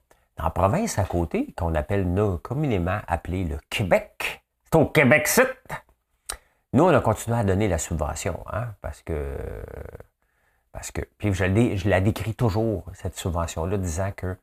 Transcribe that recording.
Dans la province à côté, qu'on appelle nous, communément appelé le Québec, c'est au Québec, nous, on a continué à donner la subvention hein, parce que. parce que. Puis je la décris toujours, cette subvention-là, disant que